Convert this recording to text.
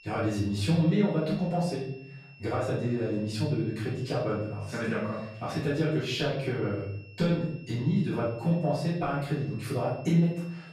il y aura des émissions, mais on va tout compenser grâce à, des, à l'émission de, de crédit carbone. Alors, ça veut dire quoi? Alors, c'est-à-dire que chaque euh, tonne émise devrait être compensée par un crédit. Donc, il faudra émettre